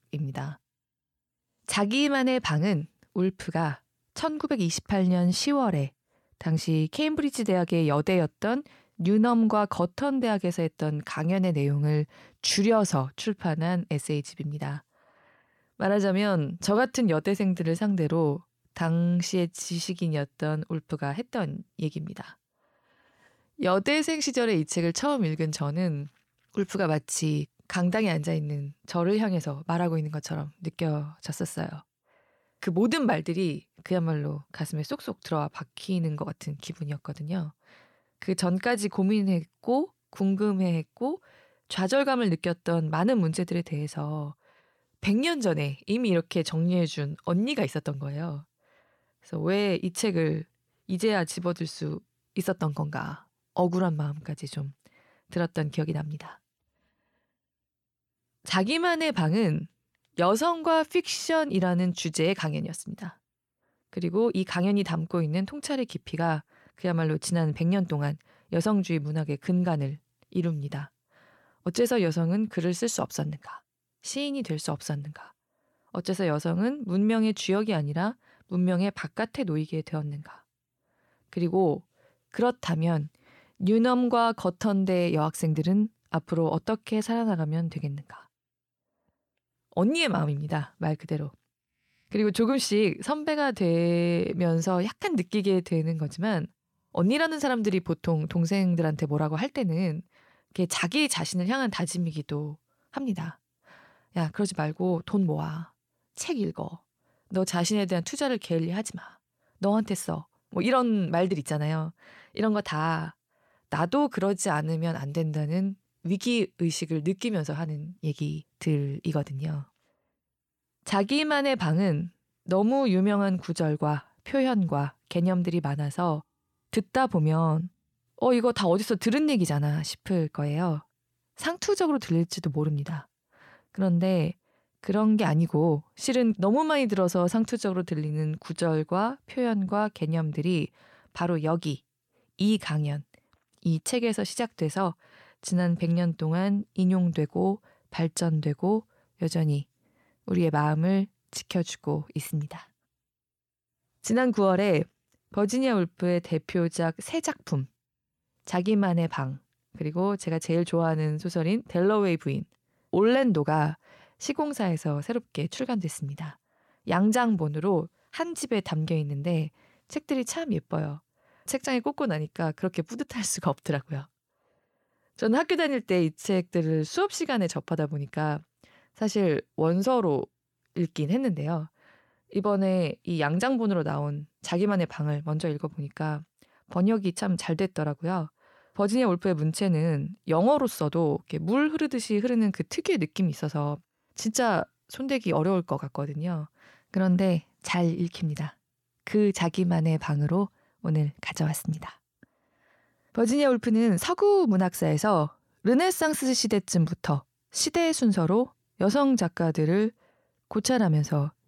자기만의 방은 울프가 (1928년 10월에) 당시 케임브리지 대학의 여대였던 뉴넘과 거턴 대학에서 했던 강연의 내용을 줄여서 출판한 에세이집입니다 말하자면 저 같은 여대생들을 상대로 당시의 지식인이었던 울프가 했던 얘기입니다. 여대생 시절에 이 책을 처음 읽은 저는 울프가 마치 강당에 앉아있는 저를 향해서 말하고 있는 것처럼 느껴졌었어요. 그 모든 말들이 그야말로 가슴에 쏙쏙 들어와 박히는 것 같은 기분이었거든요. 그 전까지 고민했고, 궁금해했고, 좌절감을 느꼈던 많은 문제들에 대해서 100년 전에 이미 이렇게 정리해준 언니가 있었던 거예요. 그래서 왜이 책을 이제야 집어들 수 있었던 건가, 억울한 마음까지 좀 들었던 기억이 납니다. 자기만의 방은 여성과 픽션이라는 주제의 강연이었습니다. 그리고 이 강연이 담고 있는 통찰의 깊이가 그야말로 지난 100년 동안 여성주의 문학의 근간을 이룹니다. 어째서 여성은 글을 쓸수 없었는가, 시인이 될수 없었는가, 어째서 여성은 문명의 주역이 아니라 운명의 바깥에 놓이게 되었는가? 그리고, 그렇다면, 뉴넘과 겉헌대 여학생들은 앞으로 어떻게 살아나가면 되겠는가? 언니의 마음입니다. 말 그대로. 그리고 조금씩 선배가 되면서 약간 느끼게 되는 거지만, 언니라는 사람들이 보통 동생들한테 뭐라고 할 때는, 그게 자기 자신을 향한 다짐이기도 합니다. 야, 그러지 말고 돈 모아. 책 읽어. 너 자신에 대한 투자를 게을리하지마 너한테 써뭐 이런 말들 있잖아요 이런 거다 나도 그러지 않으면 안 된다는 위기의식을 느끼면서 하는 얘기들이거든요 자기만의 방은 너무 유명한 구절과 표현과 개념들이 많아서 듣다 보면 어 이거 다 어디서 들은 얘기잖아 싶을 거예요 상투적으로 들릴지도 모릅니다 그런데 그런 게 아니고 실은 너무 많이 들어서 상투적으로 들리는 구절과 표현과 개념들이 바로 여기 이 강연 이 책에서 시작돼서 지난 100년 동안 인용되고 발전되고 여전히 우리의 마음을 지켜주고 있습니다. 지난 9월에 버지니아 울프의 대표작 세 작품 자기만의 방 그리고 제가 제일 좋아하는 소설인 델러웨이 부인 올렌도가 시공사에서 새롭게 출간됐습니다. 양장본으로 한 집에 담겨 있는데 책들이 참 예뻐요. 책장에 꽂고 나니까 그렇게 뿌듯할 수가 없더라고요. 저는 학교 다닐 때이 책들을 수업 시간에 접하다 보니까 사실 원서로 읽긴 했는데요. 이번에 이 양장본으로 나온 자기만의 방을 먼저 읽어 보니까 번역이 참잘 됐더라고요. 버지니 월프의 문체는 영어로써도 물 흐르듯이 흐르는 그 특유의 느낌이 있어서 진짜 손대기 어려울 것 같거든요. 그런데 잘 읽힙니다. 그 자기만의 방으로 오늘 가져왔습니다. 버지니아 울프는 서구 문학사에서 르네상스 시대쯤부터 시대의 순서로 여성 작가들을 고찰하면서